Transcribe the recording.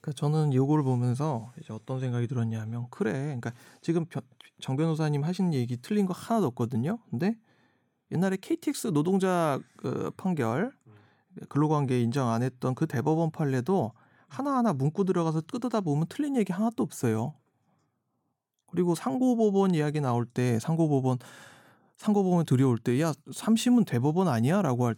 그 저는 이거를 보면서 이제 어떤 생각이 들었냐면 그래. 그러니까 지금 정 변호사님 하신 얘기 틀린 거 하나도 없거든요. 근데 옛날에 KTX 노동자 그 판결 근로관계 인정 안 했던 그 대법원 판례도 하나하나 문구 들어가서 뜯어다 보면 틀린 얘기 하나도 없어요. 그리고 상고법원 이야기 나올 때, 상고법원, 상고법원에 들여올 때, 야, 삼심은 대법원 아니야? 라고 할